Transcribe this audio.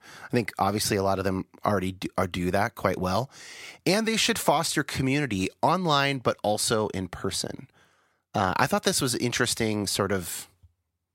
i think obviously a lot of them already do, are, do that quite well and they should foster community online but also in person uh, i thought this was interesting sort of